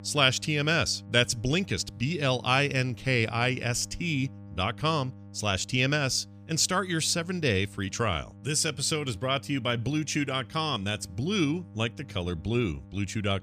tms that's blinkist blinkis com tms and start your 7-day free trial this episode is brought to you by bluechew.com that's blue like the color blue